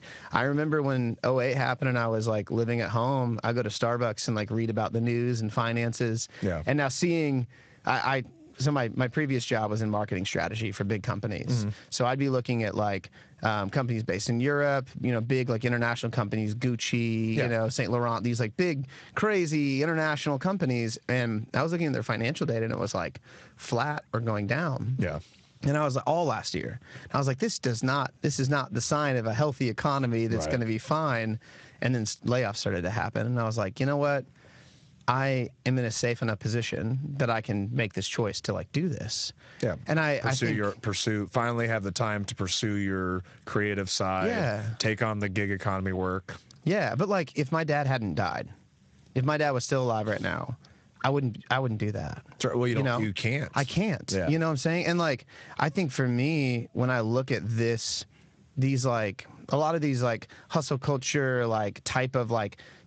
I remember when 08 happened and I was like living at home, I go to Starbucks and like read about the news and finances. Yeah, and now seeing I, I so my, my previous job was in marketing strategy for big companies, mm-hmm. so I'd be looking at like um, companies based in Europe, you know, big like international companies, Gucci, yeah. you know, Saint Laurent, these like big, crazy international companies, and I was looking at their financial data, and it was like flat or going down. Yeah, and I was like, all last year. And I was like, this does not, this is not the sign of a healthy economy that's right. going to be fine. And then layoffs started to happen, and I was like, you know what? I am in a safe enough position that I can make this choice to like do this. Yeah. And I pursue I think, your pursue. finally have the time to pursue your creative side. Yeah. Take on the gig economy work. Yeah. But like if my dad hadn't died, if my dad was still alive right now, I wouldn't I wouldn't do that. Right. Well, you, you don't know? you can't. I can't. Yeah. You know what I'm saying? And like I think for me, when I look at this these like a lot of these like hustle culture like type of like